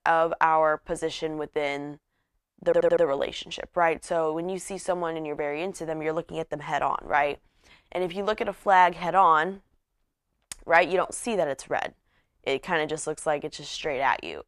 of our position within the relationship right so when you see someone and you're very into them you're looking at them head on right and if you look at a flag head on right you don't see that it's red it kind of just looks like it's just straight at you